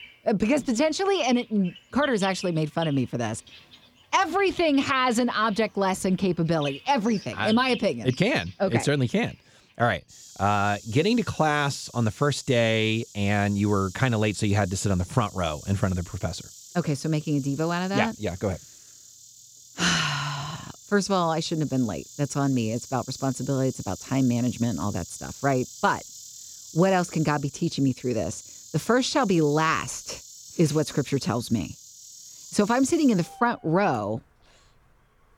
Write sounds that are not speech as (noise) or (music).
Because potentially, and it, Carter's actually made fun of me for this, everything has an object lesson capability. Everything, I, in my opinion. It can. Okay. It certainly can. All right. Uh, getting to class on the first day and you were kind of late, so you had to sit on the front row in front of the professor. Okay. So making a Devo out of that? Yeah. Yeah. Go ahead. (sighs) first of all, I shouldn't have been late. That's on me. It's about responsibility, it's about time management, and all that stuff. Right. But. What else can God be teaching me through this? The first shall be last, is what scripture tells me. So if I'm sitting in the front row